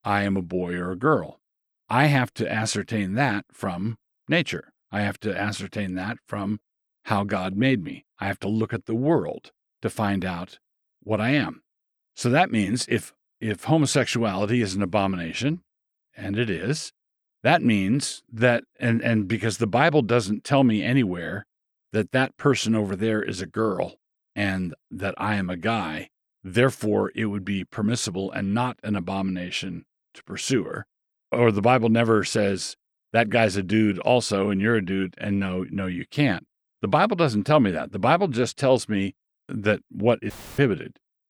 I am a boy or a girl. I have to ascertain that from nature, I have to ascertain that from how God made me. I have to look at the world to find out what I am. So that means if, if homosexuality is an abomination, and it is, that means that, and, and because the Bible doesn't tell me anywhere that that person over there is a girl and that I am a guy, therefore it would be permissible and not an abomination to pursue her. Or the Bible never says that guy's a dude, also, and you're a dude, and no, no, you can't. The Bible doesn't tell me that. The Bible just tells me that what is prohibited.